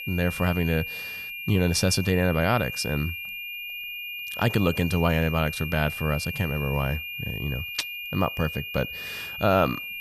and therefore having to, you know, necessitate antibiotics. And I could look into why antibiotics are bad for us. I can't remember why. You know, I'm not perfect, but, um,